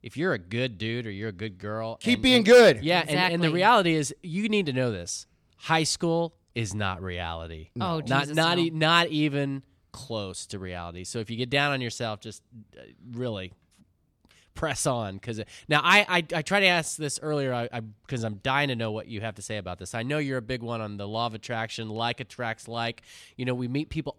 If you're a good dude or you're a good girl Keep and, being and, good. Yeah, exactly. and, and the reality is you need to know this. High school is not reality. No. Oh, Jesus, not not, e- not even Close to reality. So if you get down on yourself, just really press on. Because now I I, I try to ask this earlier. I because I'm dying to know what you have to say about this. I know you're a big one on the law of attraction. Like attracts like. You know we meet people